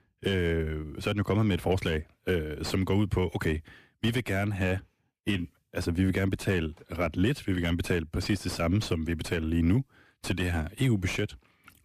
Så er nu kommet med et forslag, som går ud på, okay, vi vil gerne have en, altså vi vil gerne betale ret lidt, vi vil gerne betale præcis det samme, som vi betaler lige nu til det her EU-budget.